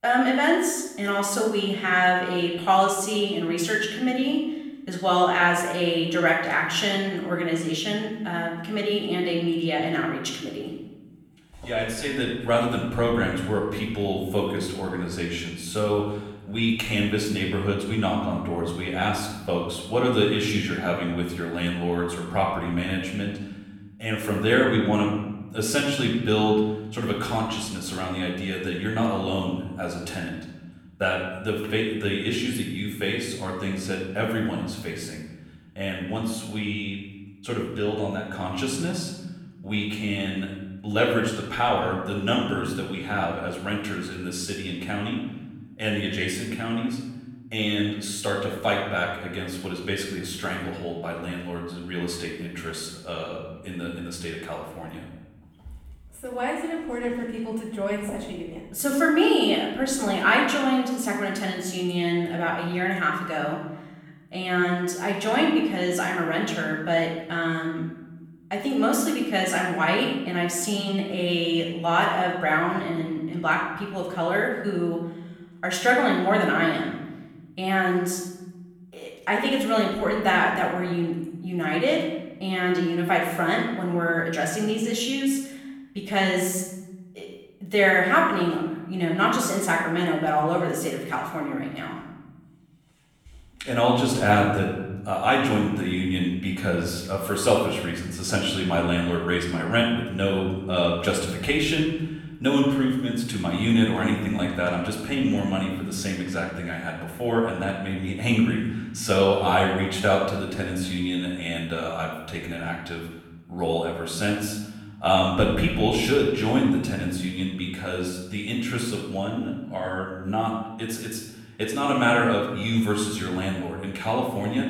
um, events, and also we have a policy and research committee, as well as a direct action and organization uh, committee, and a media and outreach committee. Yeah, I'd say that rather than programs, we're a people-focused organization. So we canvass neighborhoods we knock on doors we ask folks what are the issues you're having with your landlords or property management and from there we want to essentially build sort of a consciousness around the idea that you're not alone as a tenant that the, fa- the issues that you face are things that everyone is facing and once we sort of build on that consciousness we can leverage the power the numbers that we have as renters in this city and county and the adjacent counties, and start to fight back against what is basically a stranglehold by landlords and real estate interests uh, in the in the state of California. So, why is it important for people to join such a union? So, for me personally, I joined the Sacramento Tenants Union about a year and a half ago, and I joined because I'm a renter, but um, I think mostly because I'm white, and I've seen a lot of brown and, and black people of color who. Are struggling more than I am. And I think it's really important that, that we're un- united and a unified front when we're addressing these issues because they're happening, you know, not just in Sacramento, but all over the state of California right now. And I'll just add that uh, I joined the union because, uh, for selfish reasons, essentially my landlord raised my rent with no uh, justification no improvements to my unit or anything like that i'm just paying more money for the same exact thing i had before and that made me angry so i reached out to the tenants union and uh, i've taken an active role ever since um, but people should join the tenants union because the interests of one are not it's it's it's not a matter of you versus your landlord in california